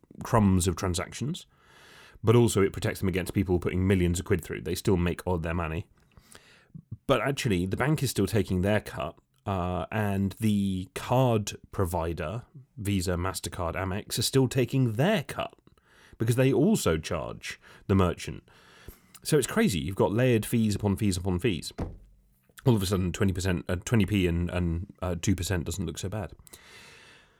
crumbs of transactions, but also it protects them against people putting millions of quid through. They still make odd their money, but actually the bank is still taking their cut. Uh, and the card provider, Visa, MasterCard, Amex, are still taking their cut because they also charge the merchant. So it's crazy. You've got layered fees upon fees upon fees. All of a sudden, 20%, uh, 20p twenty and, and uh, 2% doesn't look so bad.